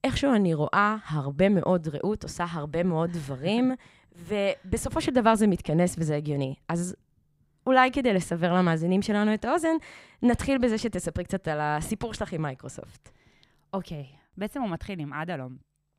איכשהו אני רואה הרבה מאוד רעות, עושה הרבה מאוד דברים, ובסופו של דבר זה מתכנס וזה הגיוני. אז... אולי כדי לסבר למאזינים שלנו את האוזן, נתחיל בזה שתספרי קצת על הסיפור שלך עם מייקרוסופט. אוקיי, okay. בעצם הוא מתחיל עם אדלום.